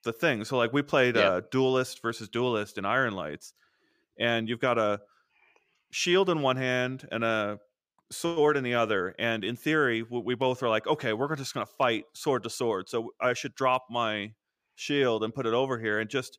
the thing. So like we played a yeah. uh, duelist versus duelist in Iron Lights, and you've got a shield in one hand and a sword in the other, and in theory we, we both are like, okay, we're just going to fight sword to sword. So I should drop my. Shield and put it over here, and just